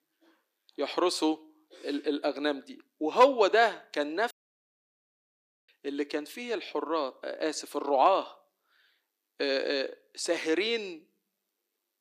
يحرسوا الاغنام دي وهو ده كان نفس اللي كان فيه الحراس اسف الرعاه آآ آآ ساهرين